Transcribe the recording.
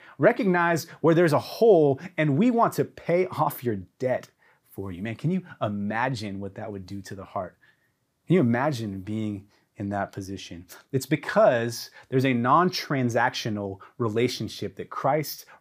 recognize where there's a hole, and we want to pay off your debt for you. Man, can you imagine what that would do to the heart? Can you imagine being. In that position, it's because there's a non transactional relationship that Christ